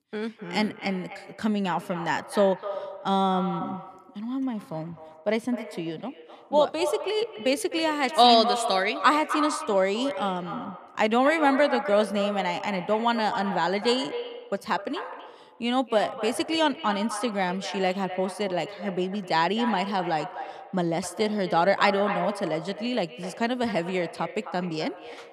and and c- coming out from that. So, um, I don't have my phone, but I sent it to you. No, well, what? basically, basically, I had seen, oh the story. I had seen a story. Um, I don't remember the girl's name, and I and I don't want to invalidate what's happening, you know. But basically, on on Instagram, she like had posted like her baby daddy might have like molested her daughter i don't know it's allegedly like this is kind of a heavier topic también